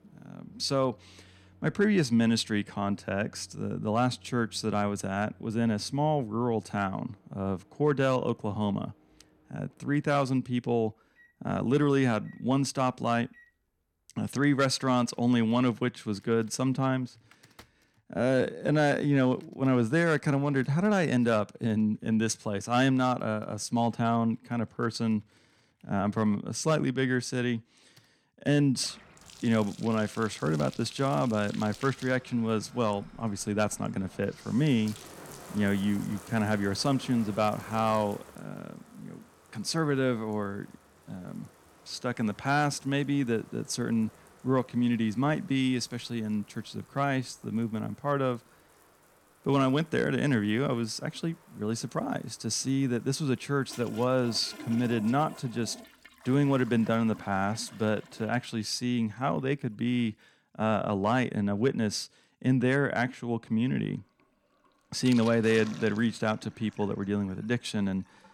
Um, so, my previous ministry context, uh, the last church that I was at was in a small rural town of Cordell, Oklahoma. Had 3,000 people, uh, literally had one stoplight, uh, three restaurants, only one of which was good sometimes. Uh, and I, you know, when I was there, I kind of wondered how did I end up in, in this place. I am not a, a small town kind of person. Uh, I'm from a slightly bigger city, and you know, when I first heard about this job, I, my first reaction was, well, obviously that's not going to fit for me. You know, you, you kind of have your assumptions about how uh, you know conservative or um, stuck in the past, maybe that that certain. Rural communities might be, especially in Churches of Christ, the movement I'm part of. But when I went there to interview, I was actually really surprised to see that this was a church that was committed not to just doing what had been done in the past, but to actually seeing how they could be uh, a light and a witness in their actual community. Seeing the way they had reached out to people that were dealing with addiction and